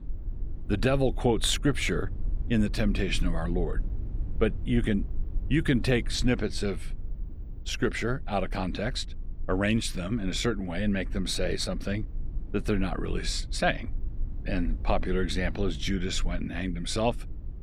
The devil quotes Scripture in the temptation of our Lord, but you can you can take snippets of Scripture out of context, arrange them in a certain way, and make them say something that they're not really saying. And popular example is Judas went and hanged himself